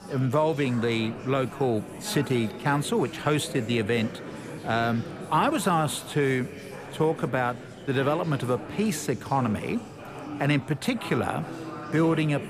involving the local city council, which hosted the event, um, I was asked to talk about the development of a peace economy and, in particular, building a